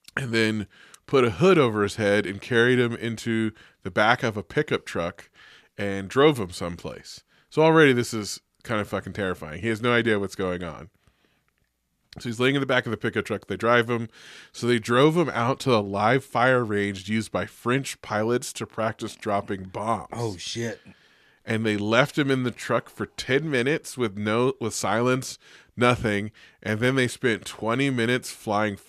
and then Put a hood over his head and carried him into the back of a pickup truck and drove him someplace. So, already this is kind of fucking terrifying. He has no idea what's going on. So, he's laying in the back of the pickup truck. They drive him. So, they drove him out to a live fire range used by French pilots to practice dropping bombs. Oh, shit and they left him in the truck for 10 minutes with no with silence, nothing, and then they spent 20 minutes flying